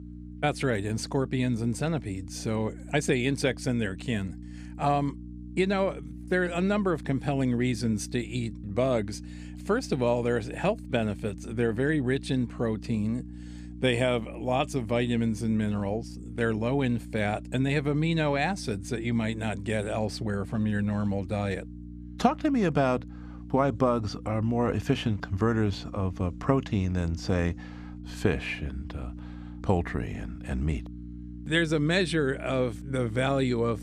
That's right, and scorpions and centipedes. So I say insects and their kin. Um, you know, there are a number of compelling reasons to eat bugs. First of all, there's health benefits. They're very rich in protein. They have lots of vitamins and minerals, they're low in fat, and they have amino acids that you might not get elsewhere from your normal diet. Talk to me about why bugs are more efficient converters of a protein than, say, fish and uh, poultry and, and meat. There's a measure of the value of